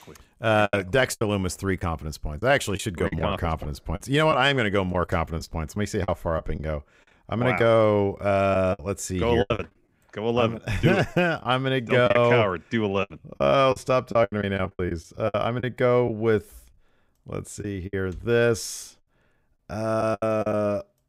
uh, Dexter Loomis, three confidence points i actually should go three more confidence points. points you know what i'm going to go more confidence points let me see how far up i can go i'm going to wow. go uh, let's see go here. 11 go 11 i'm, I'm going to go be a coward do 11 oh uh, stop talking to me now please uh, i'm going to go with let's see here this uh,